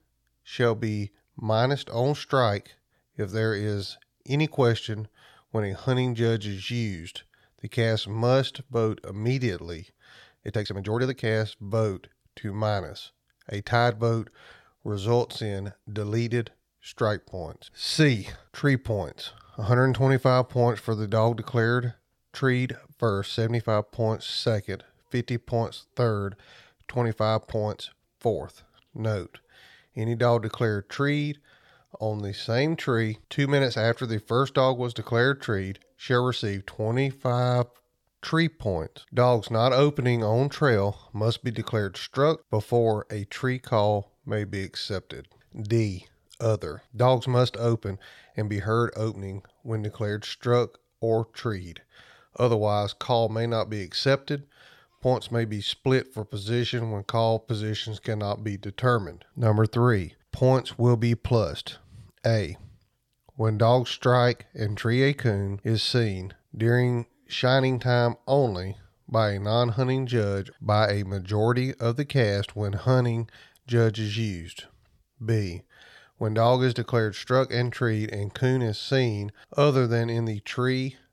shall be minus on strike if there is any question when a hunting judge is used. The cast must vote immediately. It takes a majority of the cast vote to minus. A tied vote results in deleted strike points. C. Tree points. 125 points for the dog declared. Tread first, 75 points second, 50 points third, 25 points fourth. Note: Any dog declared treed on the same tree two minutes after the first dog was declared treed shall receive 25 tree points. Dogs not opening on trail must be declared struck before a tree call may be accepted. D. Other Dogs must open and be heard opening when declared struck or treed. Otherwise, call may not be accepted. Points may be split for position when call positions cannot be determined. Number three, points will be plused. A. When dogs strike and tree a coon is seen during shining time only by a non hunting judge by a majority of the cast when hunting judge is used. B. When dog is declared struck and treed and coon is seen other than in the tree.